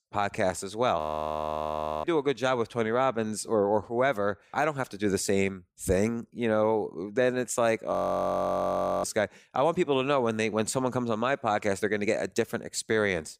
podcasts as well do a good job with tony robbins or, or whoever i don't have to do the same thing you know then it's like this guy i want people to know when they when someone comes on my podcast they're going to get a different experience